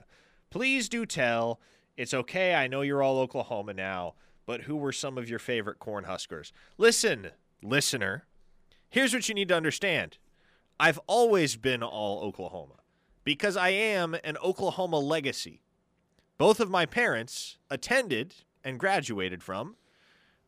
Please do tell. It's okay. I know you're all Oklahoma now, but who were some of your favorite Corn Huskers? Listen, listener. Here's what you need to understand. I've always been all Oklahoma because I am an Oklahoma legacy. Both of my parents attended and graduated from